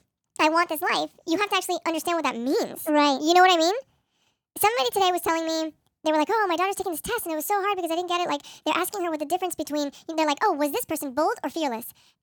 I want this life, you have to actually understand what that means. Right. You know what I mean? Somebody today was telling me, they were like, Oh, my daughter's taking this test and it was so hard because I didn't get it. Like, they're asking her what the difference between, they're like, Oh, was this person bold or fearless?